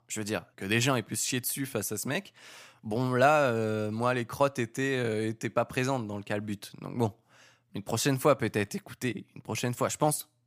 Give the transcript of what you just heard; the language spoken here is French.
je veux dire que des gens aient plus chier dessus face à ce mec. Bon là, euh, moi les crottes étaient euh, étaient pas présentes dans le calbut. Donc bon. Une prochaine fois, peut-être. Écoutez, une prochaine fois, je pense.